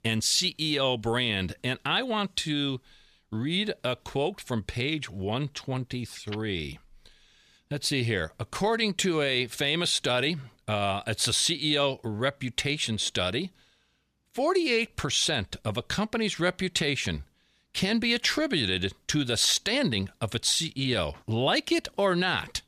and CEO brand. And I want to read a quote from page 123. Let's see here. According to a famous study, uh, it's a CEO reputation study, 48% of a company's reputation. Can be attributed to the standing of its CEO, like it or not.